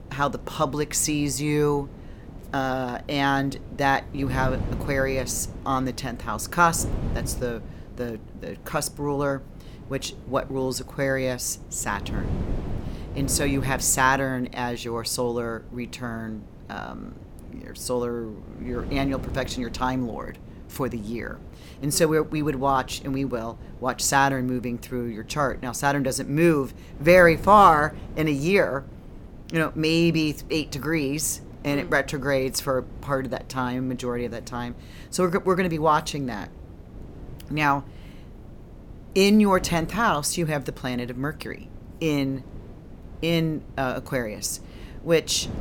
how the public sees you, uh, and that you have Aquarius on the tenth house cusp. That's the the, the cusp ruler, which what rules Aquarius? Saturn. And so you have Saturn as your solar return, um, your solar, your annual perfection, your time lord for the year. And so we're, we would watch, and we will watch Saturn moving through your chart. Now, Saturn doesn't move very far in a year, you know, maybe eight degrees, and mm-hmm. it retrogrades for part of that time, majority of that time. So we're, we're going to be watching that. Now, in your 10th house, you have the planet of Mercury in, in uh, Aquarius, which